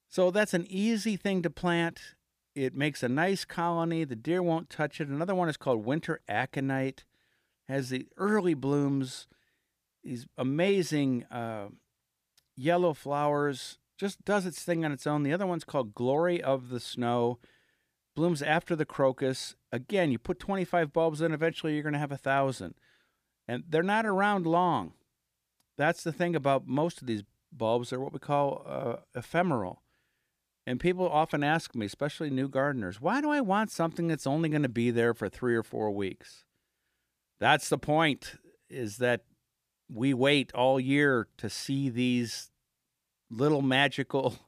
So that's an easy thing to plant. It makes a nice colony. The deer won't touch it. Another one is called winter aconite. Has the early blooms. These amazing uh, yellow flowers just does its thing on its own the other one's called glory of the snow blooms after the crocus again you put 25 bulbs in eventually you're going to have a thousand and they're not around long that's the thing about most of these bulbs they're what we call uh, ephemeral and people often ask me especially new gardeners why do i want something that's only going to be there for three or four weeks that's the point is that we wait all year to see these little magical